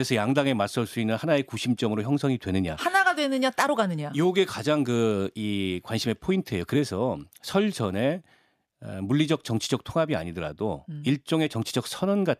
양당에 맞설 수 있는 하나의 구심점으로 형성이 되느냐. 하나가 되느냐 따로 가느냐. 요게 가장 그이 관심의 포인트예요. 그래서 설 전에 물리적 정치적 통합이 아니더라도 음. 일종의 정치적 선언